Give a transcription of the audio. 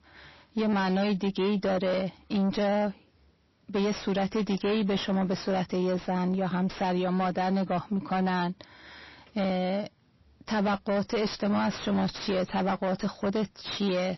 یه معنای دیگه ای داره اینجا به یه صورت دیگه ای به شما به صورت یه زن یا همسر یا مادر نگاه میکنن توقعات اجتماع از شما چیه توقعات خودت چیه